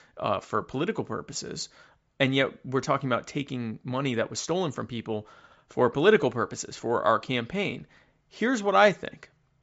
uh, for political purposes, and yet we're talking about taking money that was stolen from people for political purposes, for our campaign. Here's what I think.